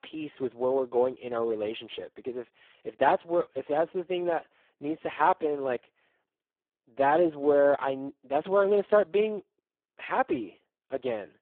peace with where we're going in our relationship because if if that's where if that's the thing that needs to happen like that is where i that's where i'm going to start being Happy again